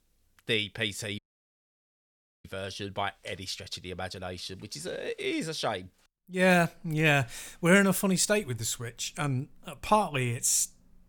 the PC version by any stretch of the imagination, which is a it is a shame. Yeah, yeah, we're in a funny state with the Switch, and partly it's